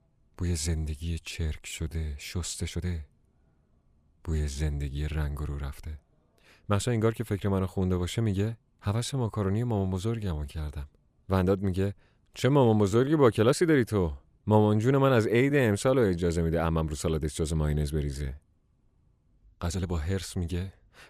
بوی زندگی چرک شده شسته شده بوی زندگی رنگ رو رفته محسا انگار که فکر منو خونده باشه میگه حوث ماکارونی مامان بزرگمو کردم ونداد میگه چه مامان بزرگی با کلاسی داری تو مامان جون من از عید امسال اجازه میده امم رو سالاد ماینز ما بریزه غزاله با هرس میگه